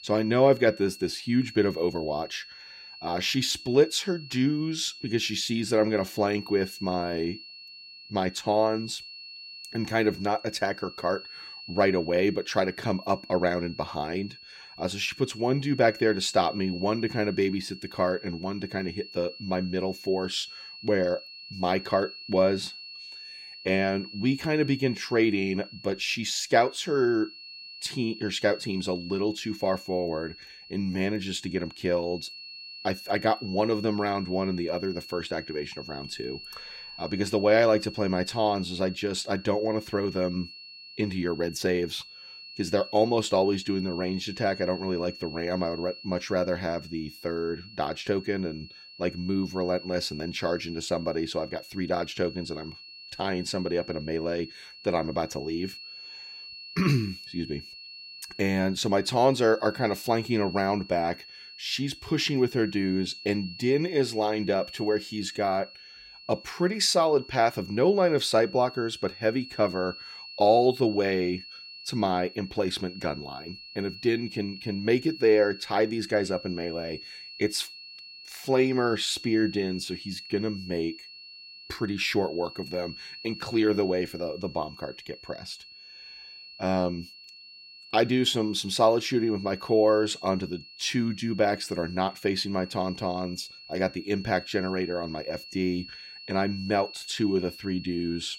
so i know i've got this this huge bit of overwatch uh, she splits her dues because she sees that I'm gonna flank with my my tongs and kind of not attack her cart right away, but try to come up around and behind. Uh, so she puts one due back there to stop me, one to kind of babysit the cart, and one to kind of hit the my middle force where my cart was. And we kind of begin trading, but she scouts her team, her scout teams a little too far forward and manages to get them killed. I, th- I got one of them round one and the other the first activation of round two, uh, because the way I like to play my taunts is I just I don't want to throw them into your red saves because they're almost always doing the ranged attack. I don't really like the ram. I would re- much rather have the third dodge token and like move relentless and then charge into somebody. So I've got three dodge tokens and I'm tying somebody up in a melee that I'm about to leave. Excuse me. And so my tons are are kind of flanking around back. She's pushing with her dues, and Din is lined up to where he's got a pretty solid path of no line of sight blockers, but heavy cover all the way to my emplacement gun line. And if Din can can make it there, tie these guys up in melee, it's flamer spear din, so he's gonna make pretty short work of them and clear the way for the, the bomb cart to get pressed. Um i do some, some solid shooting with my cores onto the two dewbacks that are not facing my tauntauns i got the impact generator on my fd and i melt two of the three dews